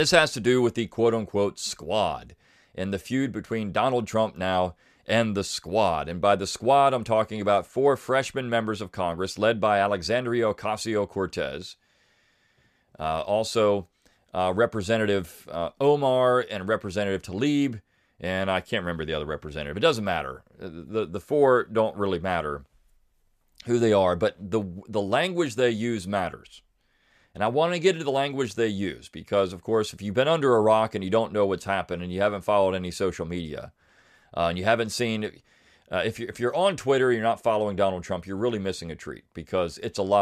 has to do with the quote-unquote squad and the feud between donald trump now and the squad and by the squad i'm talking about four freshman members of congress led by alexandria ocasio-cortez uh, also uh, representative uh, omar and representative talib and i can't remember the other representative it doesn't matter the, the four don't really matter who they are but the, the language they use matters and I want to get into the language they use because, of course, if you've been under a rock and you don't know what's happened and you haven't followed any social media uh, and you haven't seen, uh, if, you're, if you're on Twitter, and you're not following Donald Trump, you're really missing a treat because it's a